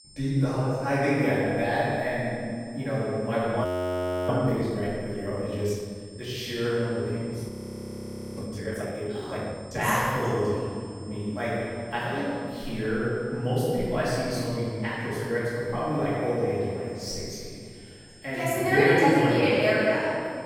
deep thoughts i think yeah that and you know the, my one biggest gripe with europe is just the sheer number of people smoking cigarettes like it like baffled me like i feel like here most of the people i see smoking actual cigarettes are probably like over the age of like 60 and yes and they're in a designated rare, area